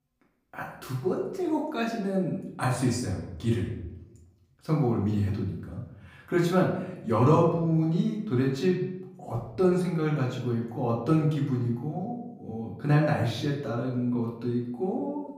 번째 곡까지는 알수 있어요. 길을 선곡을 미리 해두니까 그렇지만 여러분이 도대체 어떤 생각을 가지고 있고, 어떤 기분이고, 어, 그날 날씨에 따른 것도 있고,